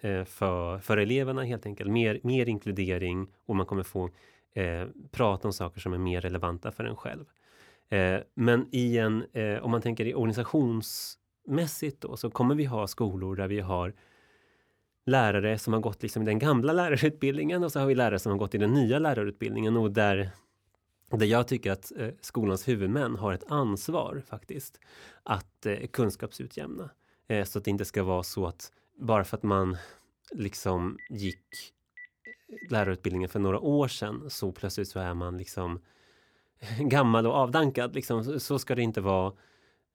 eh, för, för eleverna, helt enkelt, mer, mer inkludering och man kommer få eh, prata om saker som är mer relevanta för en själv. Eh, men i en, eh, om man tänker i organisationsmässigt då, så kommer vi ha skolor där vi har lärare som har gått i liksom den gamla lärarutbildningen och så har vi lärare som har gått i den nya lärarutbildningen. Och där det jag tycker att skolans huvudmän har ett ansvar faktiskt att kunskapsutjämna. Så att det inte ska vara så att bara för att man liksom gick lärarutbildningen för några år sedan så plötsligt så är man liksom gammal och avdankad. Så ska det inte vara.